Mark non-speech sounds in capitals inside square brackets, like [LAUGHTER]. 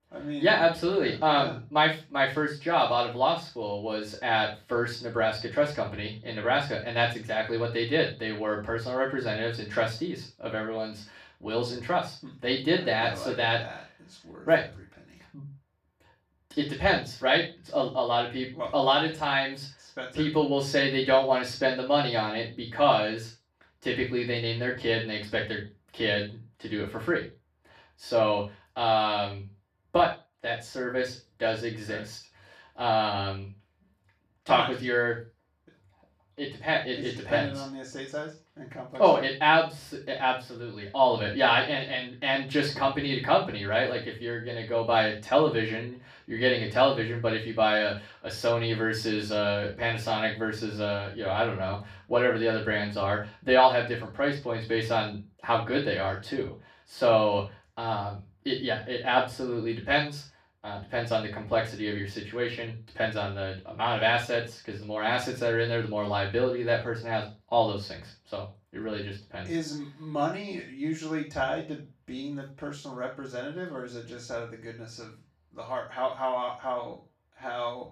i mean yeah absolutely uh, um, yeah. my f- my first job out of law school was at first nebraska trust company in nebraska and that's exactly what they did they were personal representatives and trustees of everyone's wills and trusts [LAUGHS] they did that I feel like so that, that is worth right. every penny it depends right it's a, a lot of people well, a lot okay. of times Expensive. people will say they don't want to spend the money on it because typically they name their kid and they expect their kid to do it for free so um, but that service does exist. Right. Um, talk with your. It depends. It, it, it depends dependent on the estate size and complexity. Oh, it abs- absolutely all of it. Yeah, and and and just mm-hmm. company to company, right? Like if you're gonna go buy a television, you're getting a television. But if you buy a, a Sony versus a Panasonic versus a, you know I don't know whatever the other brands are, they all have different price points based on how good they are too. So. Um, it, yeah, it absolutely depends. Uh, depends on the complexity of your situation, depends on the amount of assets because the more assets that are in there, the more liability that person has, all those things. So, it really just depends. Is money usually tied to being the personal representative, or is it just out of the goodness of the heart? How, how, how, how